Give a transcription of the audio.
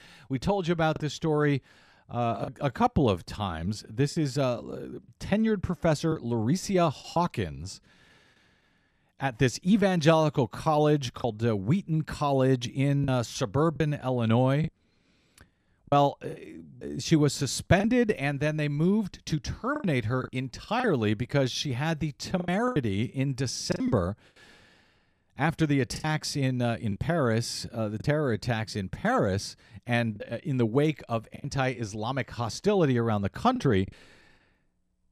We told you about this story uh, a, a couple of times. This is a uh, tenured professor, Laricia Hawkins, at this evangelical college called uh, Wheaton College in uh, suburban Illinois. Well, she was suspended, and then they moved to terminate her entirely because she had the temerity in December, after the attacks in, uh, in Paris, uh, the terror attacks in Paris, and uh, in the wake of anti Islamic hostility around the country,